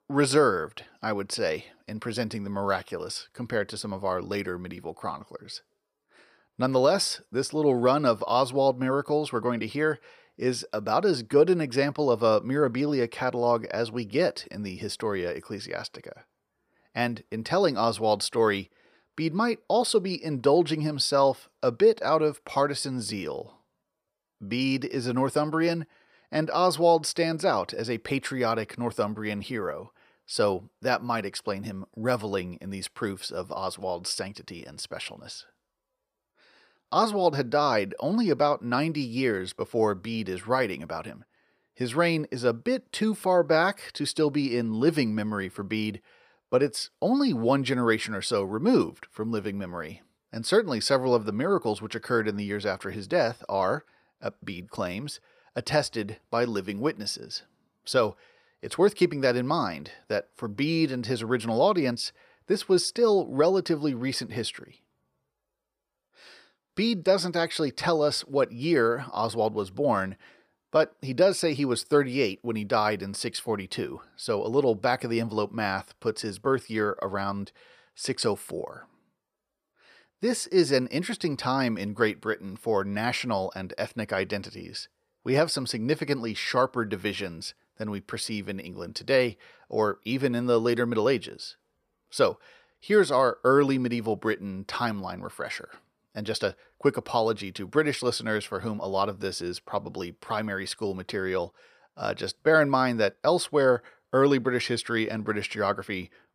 reserved, I would say, in presenting the miraculous compared to some of our later medieval chroniclers. Nonetheless, this little run of Oswald miracles we're going to hear. Is about as good an example of a Mirabilia catalog as we get in the Historia Ecclesiastica. And in telling Oswald's story, Bede might also be indulging himself a bit out of partisan zeal. Bede is a Northumbrian, and Oswald stands out as a patriotic Northumbrian hero, so that might explain him reveling in these proofs of Oswald's sanctity and specialness. Oswald had died only about 90 years before Bede is writing about him. His reign is a bit too far back to still be in living memory for Bede, but it's only one generation or so removed from living memory, and certainly several of the miracles which occurred in the years after his death are, uh, Bede claims, attested by living witnesses. So it's worth keeping that in mind that for Bede and his original audience, this was still relatively recent history. Bede doesn't actually tell us what year Oswald was born, but he does say he was 38 when he died in 642, so a little back of the envelope math puts his birth year around 604. This is an interesting time in Great Britain for national and ethnic identities. We have some significantly sharper divisions than we perceive in England today, or even in the later Middle Ages. So here's our early medieval Britain timeline refresher. And just a quick apology to British listeners for whom a lot of this is probably primary school material. Uh, just bear in mind that elsewhere, early British history and British geography